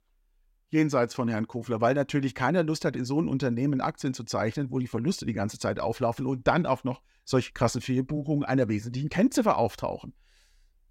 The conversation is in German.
jenseits von Herrn Kofler. Weil natürlich keiner Lust hat, in so einem Unternehmen Aktien zu zeichnen, wo die Verluste die ganze Zeit auflaufen und dann auch noch solche krassen Fehlbuchungen einer wesentlichen Kennziffer auftauchen.